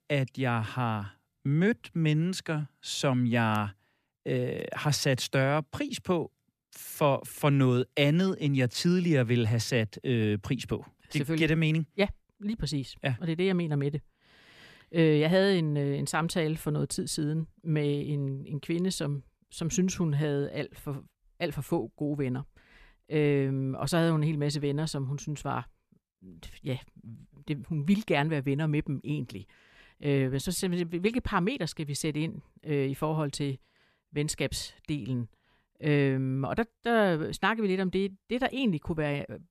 at jeg har mødt mennesker, som jeg øh, har sat større pris på for, for noget andet, end jeg tidligere ville have sat øh, pris på. Det, giver det mening? Ja, lige præcis. Ja. Og det er det, jeg mener med det. Jeg havde en, en samtale for noget tid siden med en, en kvinde, som, som syntes, hun havde alt for, alt for få gode venner. Og så havde hun en hel masse venner, som hun syntes var. Ja, det, hun vil gerne være venner med dem egentlig. Øh, så Hvilke parametre skal vi sætte ind øh, i forhold til venskabsdelen? Øh, og der, der snakker vi lidt om det. Det, der egentlig kunne være,